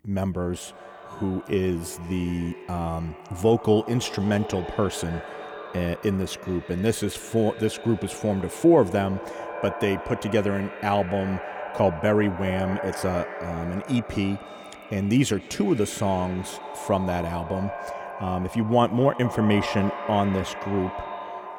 members who is the um, vocal instrumental person in this group. And this is for, this group is formed of four of them, but they put together an album called Berry Wham, it's a, um, an EP. And these are two of the songs from that album. Um, if you want more information on this group,